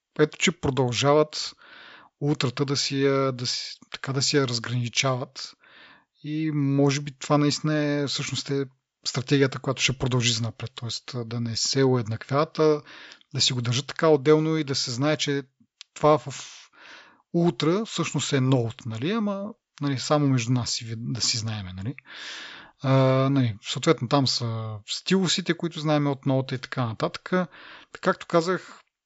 ето, че продължават утрата да, да си, така да си я разграничават. И може би това наистина е всъщност е стратегията, която ще продължи за напред. Тоест да не се уеднаквят, да си го държат така отделно и да се знае, че това в утра всъщност е ноут, нали? Ама Нали, само между нас и да си знаеме. Нали. Нали, съответно, там са стилусите, които знаеме от Note и така нататък. Както казах,